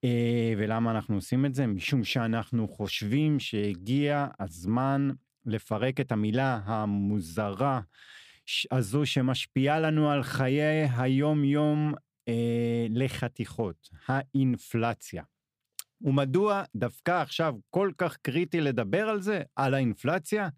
אה, ולמה אנחנו עושים את זה? משום שאנחנו חושבים שהגיע הזמן לפרק את המילה המוזרה הזו שמשפיעה לנו על חיי היום-יום אה, לחתיכות, האינפלציה. ומדוע דווקא עכשיו כל כך קריטי לדבר על זה, על האינפלציה?